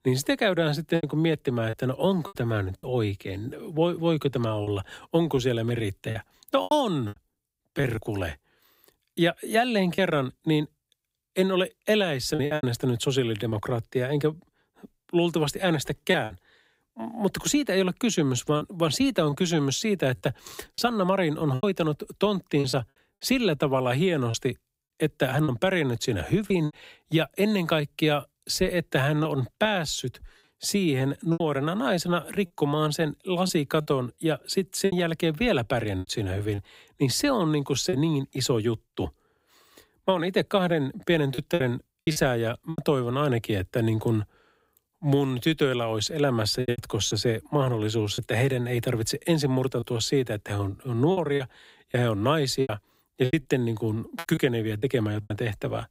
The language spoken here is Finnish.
Niin sitä käydään sitten niin kuin miettimään, että no onko tämä nyt oikein, voiko tämä olla, onko siellä merittäjä. No on, perkule. Ja jälleen kerran, niin en ole eläissäni äänestänyt sosiaalidemokraattia, enkä luultavasti äänestäkään. Mutta kun siitä ei ole kysymys, vaan, vaan siitä on kysymys siitä, että Sanna Marin on hoitanut tonttinsa sillä tavalla hienosti, että hän on pärjännyt siinä hyvin ja ennen kaikkea. Se, että hän on päässyt siihen nuorena naisena rikkomaan sen lasikaton ja sitten sen jälkeen vielä pärjännyt siinä hyvin, niin se on niinku se niin iso juttu. Mä oon itse kahden pienen tyttären isä ja mä toivon ainakin, että niinku mun tytöillä olisi elämässä jatkossa se mahdollisuus, että heidän ei tarvitse ensin murtautua siitä, että he on nuoria ja he on naisia ja sitten niinku kykeneviä tekemään jotain tehtävää.